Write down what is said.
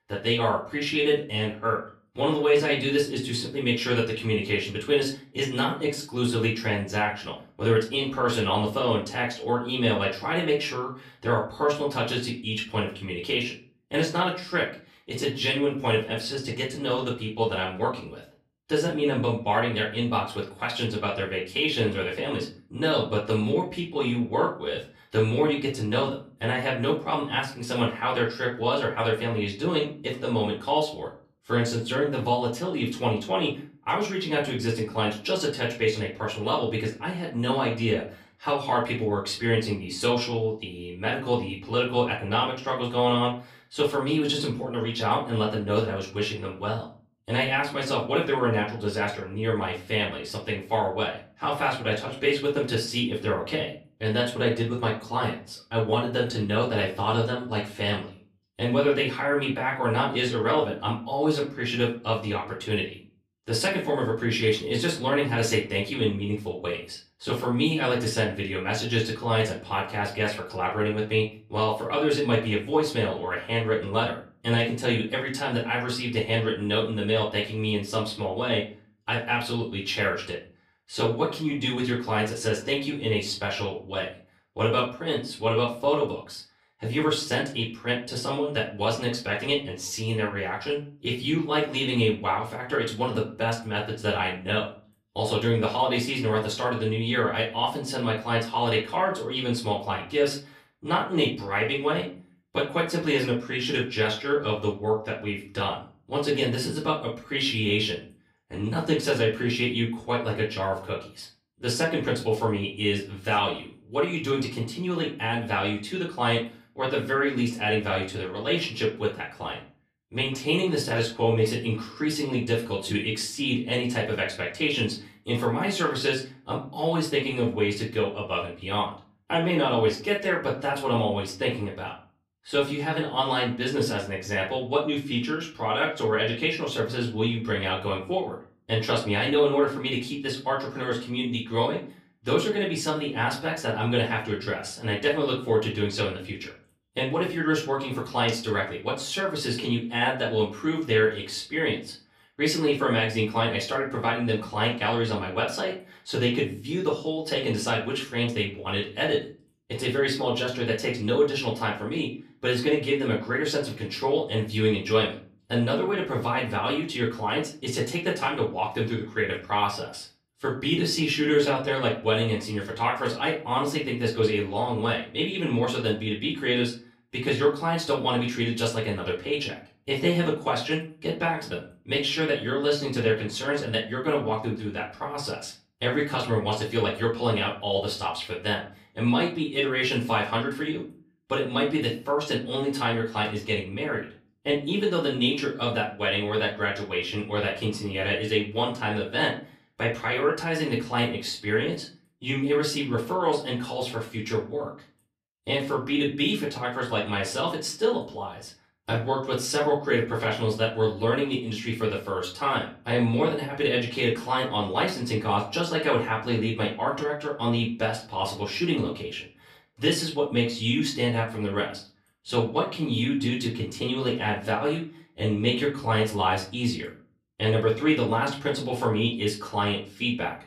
that they are appreciated and heard. One of the ways I do this is to simply make sure that the communication between us is not exclusively transactional. Whether it's in person, on the phone, text, or email, I try to make sure there are personal touches to each point of communication. And it's not a trick, it's a genuine point of emphasis to get to know the people that I'm working with. Does that mean I'm bombarding their inbox with questions about their vacations or their families? No, but the more people you work with, the more you get to know them. And I have no problem asking someone how their trip was or how their family is doing if the moment calls for it. For instance, during the volatility of 2020, I was reaching out to existing clients just a touch base on a personal level because I had no idea how hard people were experiencing the social, the medical, the political, economic struggles going on. So for me, it was just important to reach out and let them know that I was wishing them well. And I asked myself, what if there were a natural disaster near my family, something far away? How fast would I touch base with them to see if they're okay? And that's what I did with my clients. I wanted them to know that I thought of them like family. And whether they hire me back or not is irrelevant. I'm always appreciative of the opportunity. The second form of appreciation is just learning how to say thank you in meaningful ways. So for me, I like to send video messages to clients and podcast guests for collaborating with me, while for others, it might be a voicemail or a handwritten letter. And I can tell you, every time that I've received a handwritten note in the mail thanking me in some small way, I've absolutely cherished it. So, what can you do with your clients that says thank you in a special way? What about prints? What about photo books? Have you ever sent a print to someone that wasn't expecting it and seen their reaction? If you like leaving a wow factor, it's one of the best methods that I know. Also, during the holiday season or at the start of the new year, I often send my clients holiday cards or even small client gifts, not in a bribing way but quite simply as an appreciative gesture of the work that we've done once again this is about appreciation and nothing says i appreciate you quite like a jar of cookies the second principle for me is value what are you doing to continually add value to the client or at the very least adding value to the relationship with that client maintaining the status quo makes it increasingly difficult to exceed any type of expectations and for my services i'm always thinking of ways to go above and beyond i may not always get there but that's what i'm always thinking about so, if you have an online business as an example, what new features, products, or educational services will you bring out going forward? And trust me, I know in order for me to keep this entrepreneur's community growing, those are going to be some of the aspects that I'm going to have to address. And I definitely look forward to doing so in the future. And what if you're just working for clients directly? What services can you add that will improve their experience? Recently, for a magazine client, I started providing them client galleries on my website so they could view the whole take and decide which frames they wanted edited. It's a very small gesture that takes no additional time for me, but it's going to give them a greater sense of control and viewing enjoyment. Another way to provide value to your clients is to take the time to walk them through the creative process. For B2C shooters out there like wedding and senior photographers, I honestly think this goes a long way, maybe even more so than B2B creatives because your clients don't want to be treated just like another paycheck. If they have a question, get back to them. Make sure that you're listening to their concerns and that you're going to walk them through that process. Every customer wants to feel like you're pulling out all the stops for them. It might be iteration 500 for you, but it might be the first and only time your client is getting married. And even though the nature of that wedding or that graduation or that quinceanera is a one time event, by prioritizing the client experience, you may receive referrals and calls for future work. And for B2B photographers like myself, it still applies. I've worked with several creative professionals that were learning the industry for the first time. I am more than happy to educate a client on licensing costs, just like I would happily lead my art director on the best possible shooting location. This is what makes you stand out from the rest. So what can you do to continually add value and make your clients lives easier? And number three, the last principle for me is client feedback.